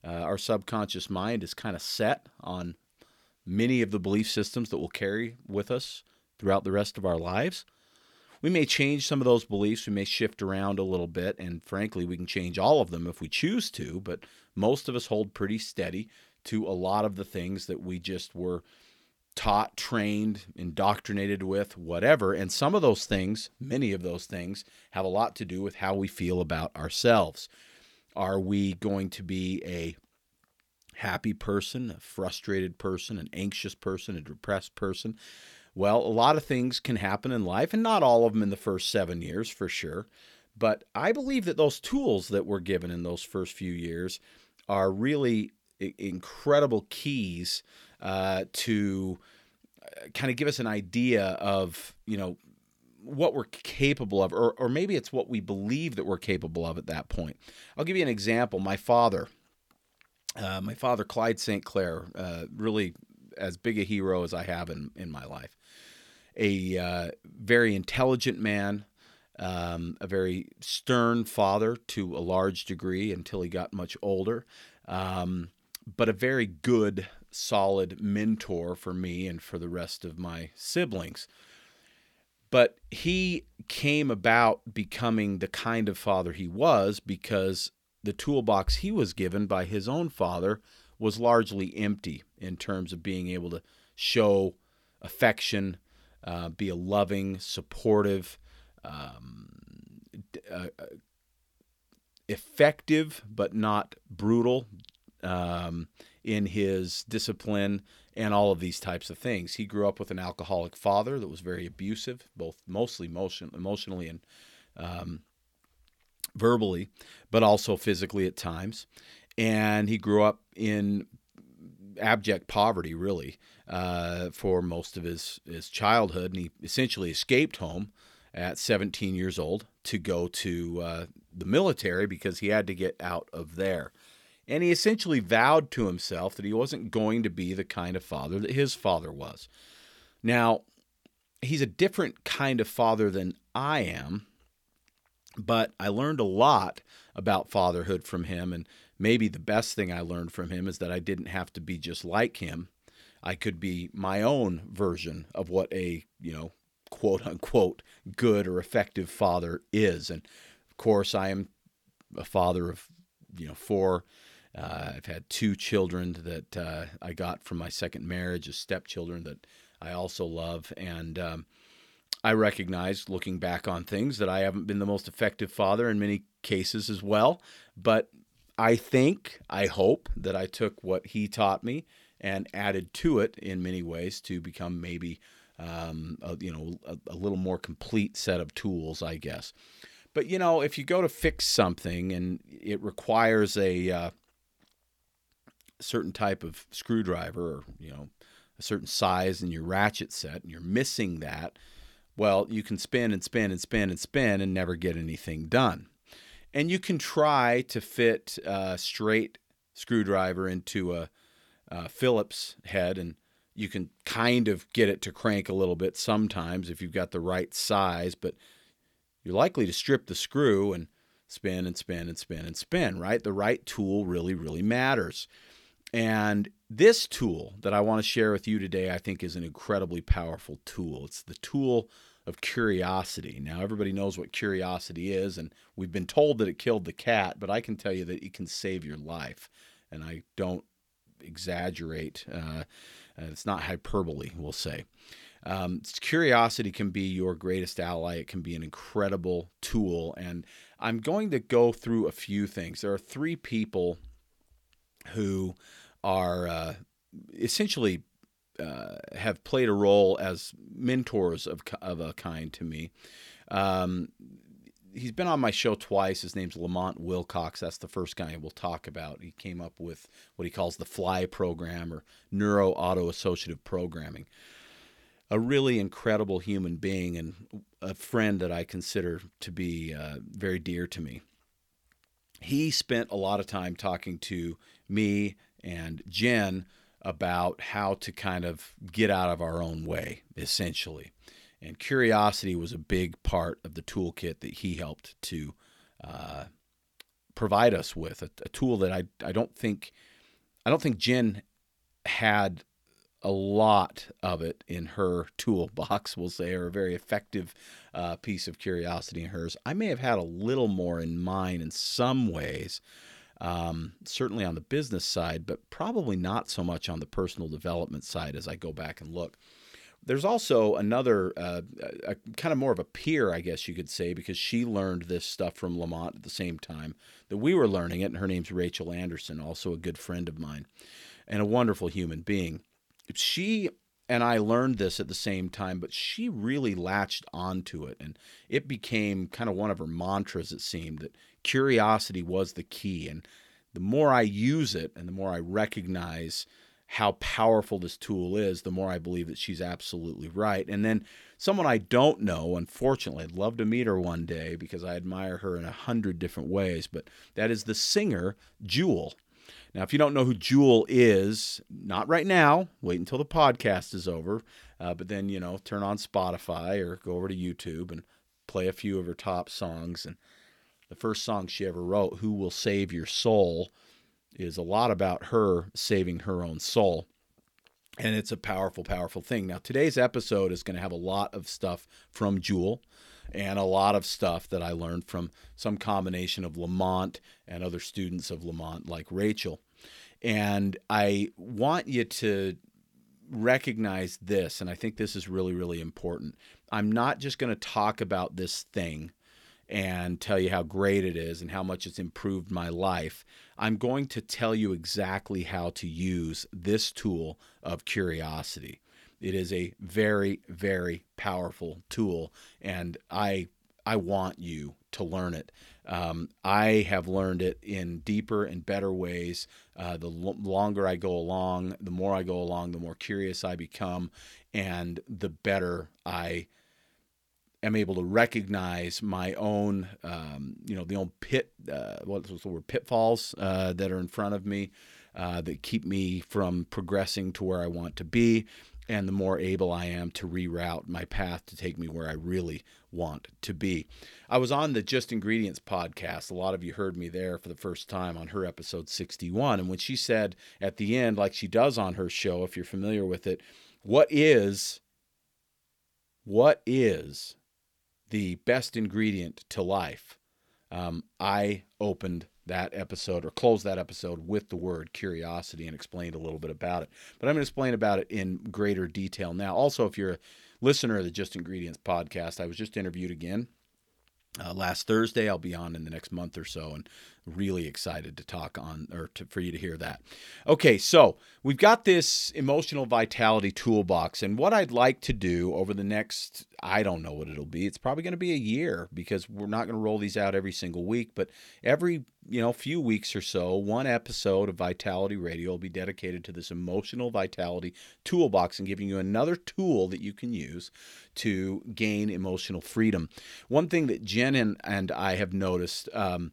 our subconscious mind is kind of set on many of the belief systems that we'll carry with us throughout the rest of our lives. We may change some of those beliefs, we may shift around a little bit, and frankly, we can change all of them if we choose to, but most of us hold pretty steady to a lot of the things that we just were taught, trained, indoctrinated with whatever, and some of those things, many of those things have a lot to do with how we feel about ourselves. Are we going to be a happy person, a frustrated person, an anxious person, a depressed person? Well, a lot of things can happen in life and not all of them in the first 7 years for sure, but I believe that those tools that were given in those first few years are really Incredible keys uh, to kind of give us an idea of you know what we're capable of, or, or maybe it's what we believe that we're capable of at that point. I'll give you an example. My father, uh, my father Clyde St Clair, uh, really as big a hero as I have in in my life. A uh, very intelligent man, um, a very stern father to a large degree until he got much older. Um, but a very good, solid mentor for me and for the rest of my siblings. But he came about becoming the kind of father he was because the toolbox he was given by his own father was largely empty in terms of being able to show affection, uh, be a loving, supportive, um, uh, effective, but not brutal. Um, in his discipline and all of these types of things he grew up with an alcoholic father that was very abusive both mostly motion, emotionally and um, verbally but also physically at times and he grew up in abject poverty really uh, for most of his, his childhood and he essentially escaped home at 17 years old to go to uh, the military because he had to get out of there and he essentially vowed to himself that he wasn't going to be the kind of father that his father was. Now, he's a different kind of father than I am, but I learned a lot about fatherhood from him. And maybe the best thing I learned from him is that I didn't have to be just like him, I could be my own version of what a, you know, quote unquote, good or effective father is. And of course, I am a father of, you know, four. Uh, i've had two children that uh, i got from my second marriage a stepchildren that i also love. and um, i recognize, looking back on things, that i haven't been the most effective father in many cases as well. but i think, i hope, that i took what he taught me and added to it in many ways to become maybe um, a, you know, a, a little more complete set of tools, i guess. but, you know, if you go to fix something and it requires a, uh, Certain type of screwdriver, or you know, a certain size in your ratchet set, and you're missing that. Well, you can spin and spin and spin and spin and, spin and never get anything done. And you can try to fit a straight screwdriver into a, a Phillips head, and you can kind of get it to crank a little bit sometimes if you've got the right size, but you're likely to strip the screw and spin and spin and spin and spin, right? The right tool really, really matters. And this tool that I want to share with you today, I think, is an incredibly powerful tool. It's the tool of curiosity. Now, everybody knows what curiosity is, and we've been told that it killed the cat, but I can tell you that it can save your life. And I don't exaggerate, uh, it's not hyperbole, we'll say. Um, curiosity can be your greatest ally, it can be an incredible tool. And I'm going to go through a few things. There are three people. Who are uh, essentially uh, have played a role as mentors of of a kind to me. Um, he's been on my show twice. His name's Lamont Wilcox. That's the first guy we'll talk about. He came up with what he calls the Fly Program or Neuro Auto Associative Programming. A really incredible human being and a friend that I consider to be uh, very dear to me. He spent a lot of time talking to. Me and Jen about how to kind of get out of our own way, essentially, and curiosity was a big part of the toolkit that he helped to uh, provide us with—a a tool that i, I don't think—I don't think Jen had a lot of it in her toolbox. We'll say, or a very effective uh, piece of curiosity in hers. I may have had a little more in mine in some ways. Um, certainly on the business side but probably not so much on the personal development side as i go back and look there's also another uh, a, a, kind of more of a peer i guess you could say because she learned this stuff from lamont at the same time that we were learning it and her name's rachel anderson also a good friend of mine and a wonderful human being she and I learned this at the same time, but she really latched onto it. And it became kind of one of her mantras, it seemed, that curiosity was the key. And the more I use it and the more I recognize how powerful this tool is, the more I believe that she's absolutely right. And then someone I don't know, unfortunately, I'd love to meet her one day because I admire her in a hundred different ways, but that is the singer, Jewel. Now, if you don't know who Jewel is, not right now, wait until the podcast is over, uh, but then, you know, turn on Spotify or go over to YouTube and play a few of her top songs. And the first song she ever wrote, Who Will Save Your Soul, is a lot about her saving her own soul. And it's a powerful, powerful thing. Now, today's episode is going to have a lot of stuff from Jewel and a lot of stuff that I learned from some combination of Lamont and other students of Lamont like Rachel. And I want you to recognize this, and I think this is really, really important. I'm not just going to talk about this thing and tell you how great it is and how much it's improved my life. I'm going to tell you exactly how to use this tool of curiosity. It is a very, very powerful tool, and I i want you to learn it um, i have learned it in deeper and better ways uh, the lo- longer i go along the more i go along the more curious i become and the better i am able to recognize my own um, you know the own pit uh, what's, what's the word? pitfalls uh, that are in front of me uh, that keep me from progressing to where i want to be and the more able i am to reroute my path to take me where i really want to be i was on the just ingredients podcast a lot of you heard me there for the first time on her episode 61 and when she said at the end like she does on her show if you're familiar with it what is what is the best ingredient to life um, i opened that episode or close that episode with the word curiosity and explain a little bit about it but i'm going to explain about it in greater detail now also if you're a listener of the just ingredients podcast i was just interviewed again uh, last thursday i'll be on in the next month or so and Really excited to talk on or to, for you to hear that. Okay, so we've got this emotional vitality toolbox, and what I'd like to do over the next I don't know what it'll be, it's probably going to be a year because we're not going to roll these out every single week, but every you know, few weeks or so, one episode of Vitality Radio will be dedicated to this emotional vitality toolbox and giving you another tool that you can use to gain emotional freedom. One thing that Jen and, and I have noticed, um.